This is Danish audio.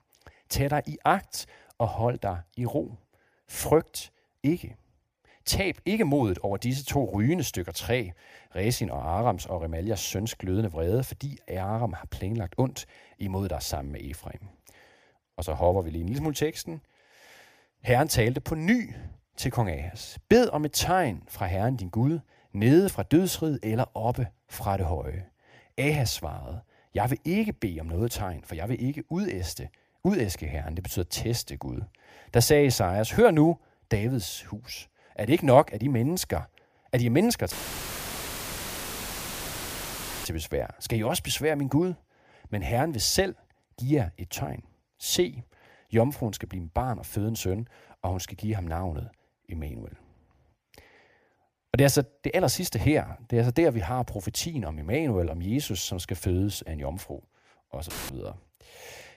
tag dig i akt og hold dig i ro. Frygt ikke. Tab ikke modet over disse to rygende stykker træ, Resin og Arams og Remaljas søns glødende vrede, fordi Aram har planlagt ondt imod dig sammen med Efraim. Og så hopper vi lige en lille smule teksten. Herren talte på ny til kong Ahas. Bed om et tegn fra Herren din Gud, nede fra dødsrid eller oppe fra det høje. Ahas svaret, jeg vil ikke bede om noget tegn, for jeg vil ikke udæste. Udæske herren, det betyder teste Gud. Der sagde Isaias, hør nu Davids hus. Er det ikke nok, at de mennesker, at I er mennesker til besvær? Skal I også besvære min Gud? Men herren vil selv give jer et tegn. Se, jomfruen skal blive en barn og føde en søn, og hun skal give ham navnet Emanuel. Og det er så altså det aller sidste her, det er altså der, vi har profetien om Emanuel, om Jesus, som skal fødes af en jomfru, osv.